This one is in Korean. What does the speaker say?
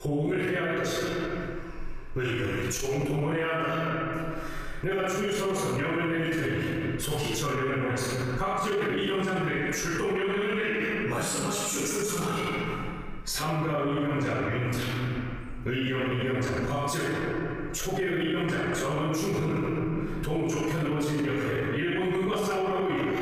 해야 할 것이다. 의병을 총동원해야 한다 내가 초유사로서 명을 내릴 터이니 속히 전령을 보내서 각 지역의 의병장들에게 출동명령을 내리라 말씀하십시오 초유사나 삼가의병장 윤탁 의령의병장 곽재우 초계의병장 정은충 등은 동쪽편으로 진격하여 일본군과 싸우라고 이르라